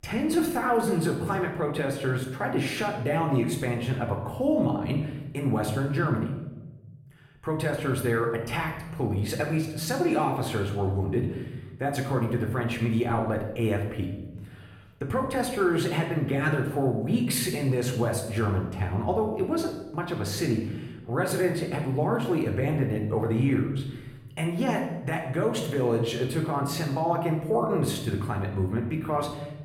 tens of thousands of climate protesters tried to shut down the expansion of a coal mine in Western Germany. Protesters there attacked police. At least 70 officers were wounded. That's according to the French media outlet AFP. The protesters had been gathered for weeks in this West German town, although it wasn't much of a city. Residents had largely abandoned it over the years. And yet, that ghost village took on symbolic importance to the climate movement because